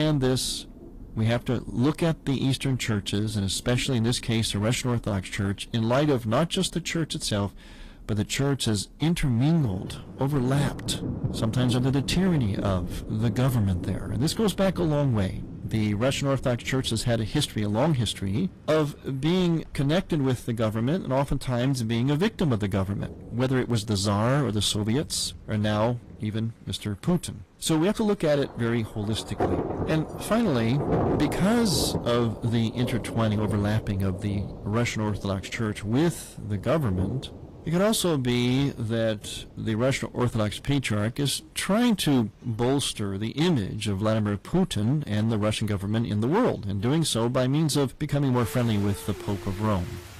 this, we have to look at the Eastern churches, and especially in this case, the Russian Orthodox church, in light of not just the church itself. But the church has intermingled, overlapped, sometimes under the tyranny of the government there. And this goes back a long way. The Russian Orthodox Church has had a history, a long history, of being connected with the government and oftentimes being a victim of the government, whether it was the Tsar or the Soviets or now even Mr. Putin. So we have to look at it very holistically. And finally, because of the intertwining, overlapping of the Russian Orthodox Church with the government, it could also be that the Russian Orthodox Patriarch is trying to bolster the image of Vladimir Putin and the Russian government in the world, and doing so by means of becoming more friendly with the Pope of Rome.